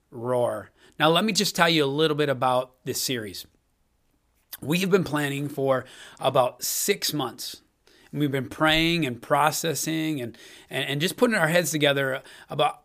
Roar. Now let me just tell you a little bit about this series. We've been planning for about six months, and we've been praying and processing and, and, and just putting our heads together about,